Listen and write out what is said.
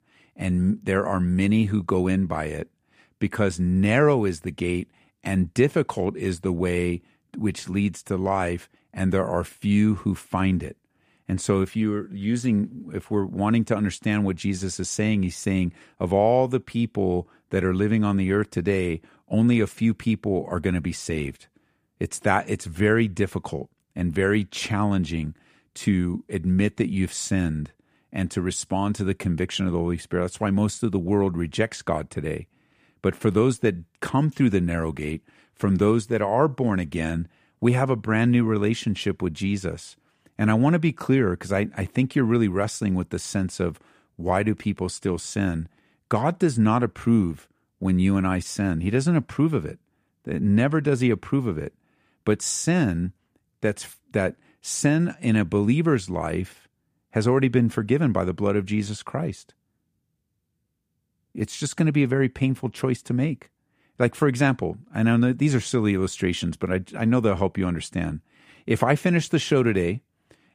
and there are many who go in by it because narrow is the gate and difficult is the way which leads to life and there are few who find it and so if you're using if we're wanting to understand what Jesus is saying he's saying of all the people that are living on the earth today only a few people are going to be saved it's that it's very difficult and very challenging to admit that you've sinned and to respond to the conviction of the holy spirit that's why most of the world rejects god today but for those that come through the narrow gate from those that are born again we have a brand new relationship with jesus and i want to be clear, because I, I think you're really wrestling with the sense of why do people still sin? god does not approve when you and i sin. he doesn't approve of it. never does he approve of it. but sin, that's, that sin in a believer's life has already been forgiven by the blood of jesus christ. it's just going to be a very painful choice to make. like, for example, and I know these are silly illustrations, but I, I know they'll help you understand, if i finish the show today,